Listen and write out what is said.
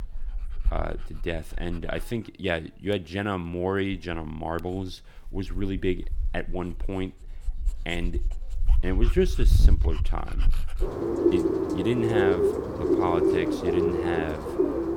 Uh, to death and i think yeah you had jenna mori jenna marbles was really big at one point and, and it was just a simpler time it, you didn't have the politics you didn't have